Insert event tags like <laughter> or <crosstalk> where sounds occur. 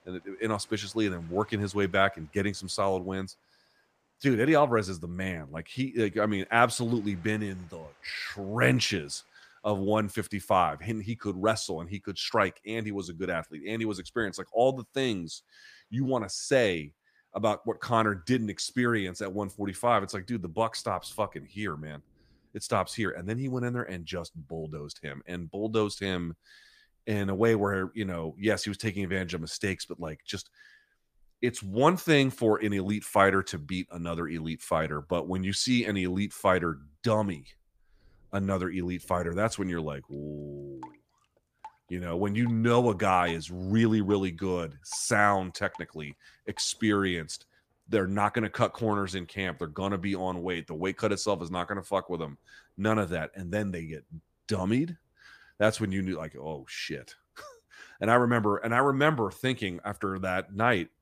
and inauspiciously and then working his way back and getting some solid wins. Dude, Eddie Alvarez is the man. Like, he, like, I mean, absolutely been in the trenches. Of 155, and he, he could wrestle and he could strike, and he was a good athlete and he was experienced. Like all the things you want to say about what Connor didn't experience at 145, it's like, dude, the buck stops fucking here, man. It stops here. And then he went in there and just bulldozed him and bulldozed him in a way where, you know, yes, he was taking advantage of mistakes, but like just it's one thing for an elite fighter to beat another elite fighter. But when you see an elite fighter dummy, Another elite fighter. That's when you're like, oh, you know, when you know a guy is really, really good, sound, technically, experienced, they're not going to cut corners in camp. They're going to be on weight. The weight cut itself is not going to fuck with them. None of that. And then they get dummied. That's when you knew, like, oh, shit. <laughs> and I remember, and I remember thinking after that night,